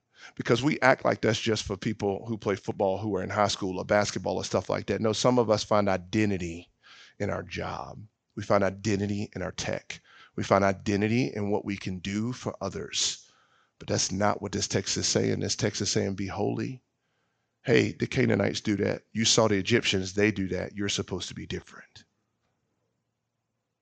Because we act like that's just for people who play football, who are in high school, or basketball, or stuff like that. No, some of us find identity in our job. We find identity in our tech. We find identity in what we can do for others. But that's not what this text is saying. This text is saying, be holy. Hey, the Canaanites do that. You saw the Egyptians, they do that. You're supposed to be different.